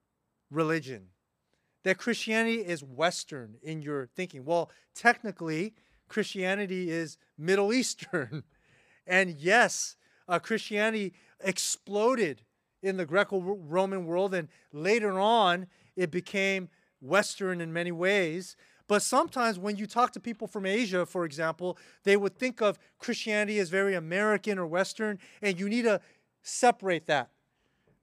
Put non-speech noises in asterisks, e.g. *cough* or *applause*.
religion. that Christianity is Western in your thinking. Well, technically, Christianity is Middle Eastern. *laughs* and yes, uh, Christianity exploded in the Greco-Roman world and later on it became Western in many ways but sometimes when you talk to people from asia for example they would think of christianity as very american or western and you need to separate that